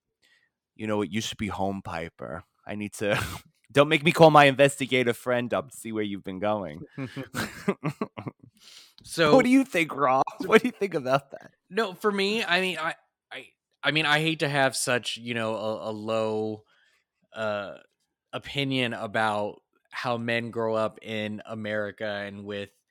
you know what, you should be home piper. I need to don't make me call my investigative friend up to see where you've been going. so what do you think, Rob? What do you think about that? No, for me, I mean I I I mean I hate to have such, you know, a, a low uh, opinion about how men grow up in America and with